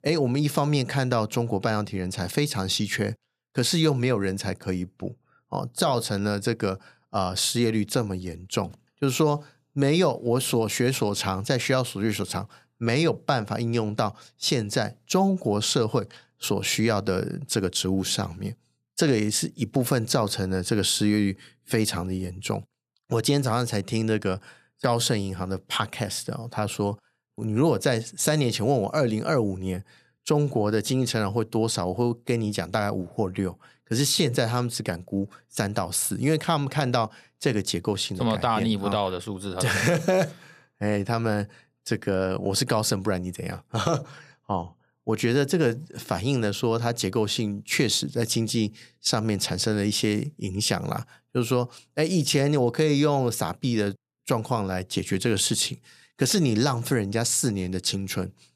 哎，我们一方面看到中国半导体人才非常稀缺，可是又没有人才可以补，哦，造成了这个啊、呃、失业率这么严重，就是说没有我所学所长，在需要所具所长。没有办法应用到现在中国社会所需要的这个职务上面，这个也是一部分造成了这个失业率非常的严重。我今天早上才听那个高盛银行的 podcast 他、哦、说你如果在三年前问我二零二五年中国的经济成长会多少，我会跟你讲大概五或六，可是现在他们只敢估三到四，因为他们看到这个结构性这么大逆不道的数字，诶、哦、他们。哎他们这个我是高盛，不然你怎样？哦，我觉得这个反映了说，它结构性确实在经济上面产生了一些影响啦。就是说，诶、欸、以前我可以用傻币的状况来解决这个事情，可是你浪费人家四年的青春